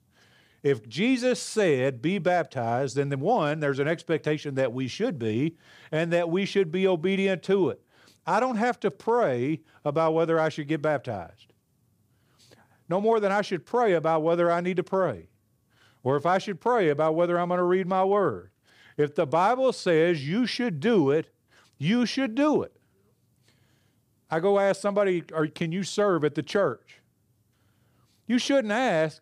If Jesus said, be baptized, then one, there's an expectation that we should be and that we should be obedient to it. I don't have to pray about whether I should get baptized. No more than I should pray about whether I need to pray, or if I should pray about whether I'm going to read my word. If the Bible says you should do it, you should do it. I go ask somebody, or can you serve at the church? You shouldn't